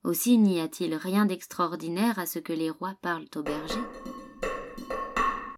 Aussi n'y a-t-il rien d'extraordinaire à ce que les rois parlent aux bergers